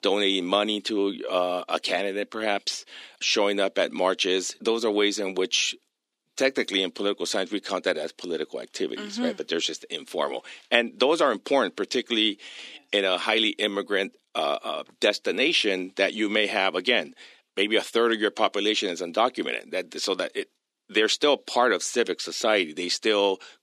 donating money to uh, a candidate, perhaps showing up at marches. Those are ways in which, technically, in political science, we count that as political activities, mm-hmm. right? But they're just informal, and those are important, particularly. In a highly immigrant uh, uh, destination that you may have, again, maybe a third of your population is undocumented. That, so that it, they're still part of civic society. They still